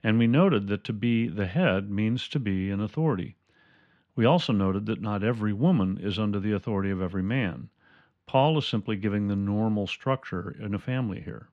And we noted that to be the head means to be in authority. We also noted that not every woman is under the authority of every man. Paul is simply giving the normal structure in a family here.